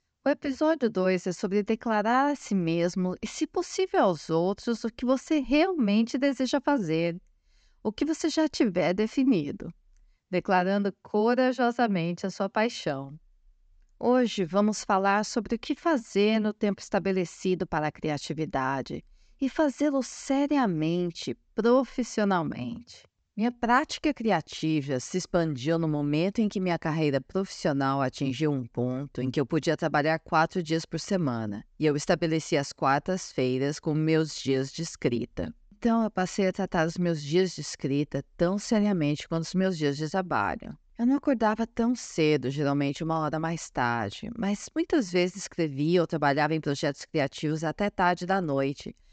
O episódio 2 é sobre declarar a si mesmo e, se possível, aos outros o que você realmente deseja fazer, o que você já tiver definido, declarando corajosamente a sua paixão. Hoje, vamos falar sobre o que fazer no tempo estabelecido para a criatividade e fazê-lo seriamente, profissionalmente. Minha prática criativa se expandiu no momento em que minha carreira profissional atingiu um ponto em que eu podia trabalhar quatro dias por semana e eu estabeleci as quartas-feiras com meus dias de escrita. Então, eu passei a tratar os meus dias de escrita tão seriamente quanto os meus dias de trabalho. Eu não acordava tão cedo, geralmente uma hora mais tarde, mas muitas vezes escrevia ou trabalhava em projetos criativos até tarde da noite,